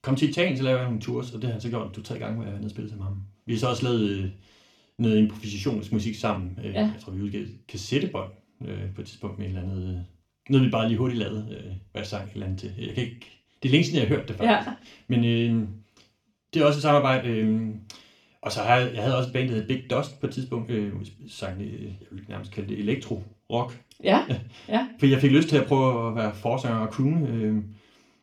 kom til Italien, så lavede jeg nogle tours. Og det har han så gjort to-tre gange, hvor jeg har spillet sammen med ham. Vi har så også lavet øh, noget improvisationsmusik sammen. Øh, ja. Jeg tror, vi udgav et kassettebånd øh, på et tidspunkt med et eller andet... Øh, noget, vi bare lige hurtigt lavede, øh, hvad jeg sang et eller andet til. Jeg kan ikke... Det er længe siden, jeg har hørt det, faktisk. Ja. Men øh, det er også et samarbejde. Øh, og så havde jeg havde også en band, der hed Big Dust på et tidspunkt. Øh, sang, øh, jeg vil nærmest kalde det elektro-rock. Ja, Æh, ja. Fordi jeg fik lyst til at prøve at være forsanger og kune.